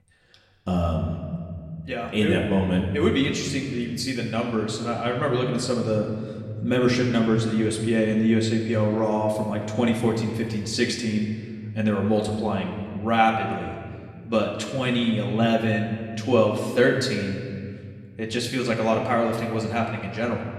um, Yeah. in it, that moment it would be interesting to even see the numbers and I, I remember looking at some of the membership numbers of the uspa and the usapl raw from like 2014 15 16 and they were multiplying rapidly, but 2011, 12, 13, it just feels like a lot of powerlifting wasn't happening in general.